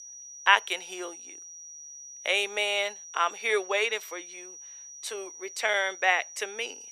I can heal you. Amen. I'm here waiting for you to return back to me.